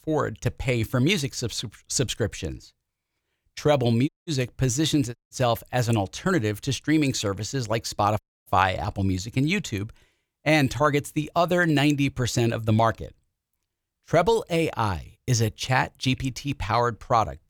to pay for music sub- subscriptions. Treble Music positions itself as an alternative to streaming services like Spotify, Apple Music, and YouTube, and targets the other 90% of the market. Treble AI is a chat GPT powered product